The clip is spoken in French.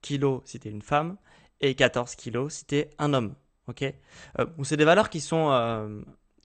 Kilo si t'es une femme et 14 kg si t'es un homme. Ok euh, bon, C'est des valeurs qui sont.